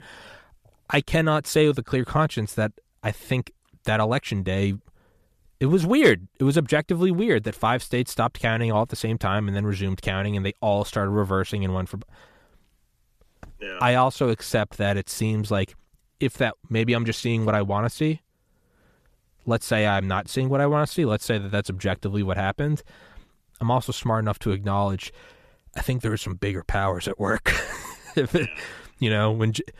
I cannot say with a clear conscience that I think that election day. It was weird. It was objectively weird that five states stopped counting all at the same time and then resumed counting, and they all started reversing. And one for. From... Yeah. I also accept that it seems like, if that maybe I'm just seeing what I want to see. Let's say I'm not seeing what I want to see. Let's say that that's objectively what happened. I'm also smart enough to acknowledge. I think there are some bigger powers at work. if it, yeah. you know when